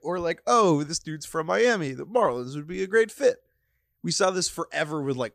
or like, oh, this dude's from Miami, the Marlins would be a great fit. We saw this forever with